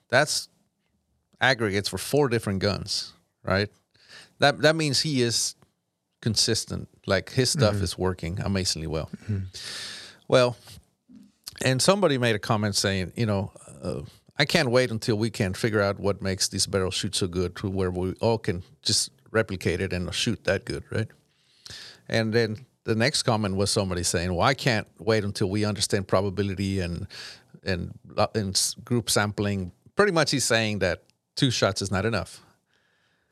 that's aggregates for four different guns right that that means he is consistent like his stuff mm-hmm. is working amazingly well mm-hmm. well and somebody made a comment saying, you know, uh, I can't wait until we can figure out what makes this barrel shoot so good, to where we all can just replicate it and shoot that good, right? And then the next comment was somebody saying, well, I can't wait until we understand probability and and in group sampling?" Pretty much, he's saying that two shots is not enough.